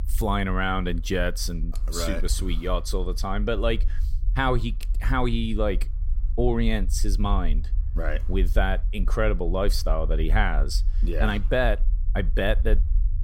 flying around in jets and right. super sweet yachts all the time but like how he how he like orients his mind right with that incredible lifestyle that he has yeah and i bet i bet that